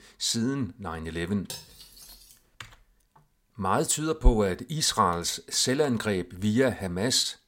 siden 9/11. Meget tyder på, at Israels selvangreb via Hamas,